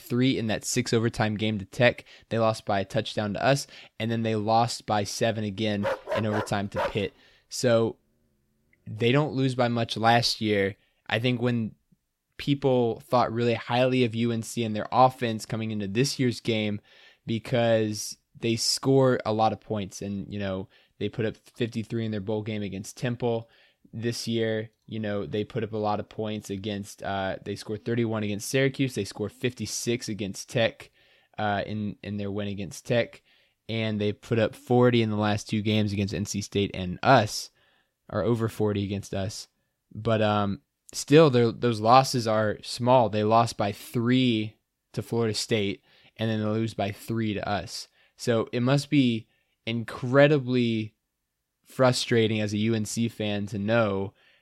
three in that six overtime game to Tech, they lost by a touchdown to us, and then they lost by seven again in overtime to Pitt. So they don't lose by much last year. I think when people thought really highly of UNC and their offense coming into this year's game, because they score a lot of points. And, you know, they put up 53 in their bowl game against Temple. This year, you know, they put up a lot of points against. Uh, they scored thirty-one against Syracuse. They scored fifty-six against Tech uh, in in their win against Tech, and they put up forty in the last two games against NC State and us. Are over forty against us, but um, still, those losses are small. They lost by three to Florida State, and then they lose by three to us. So it must be incredibly. Frustrating as a UNC fan to know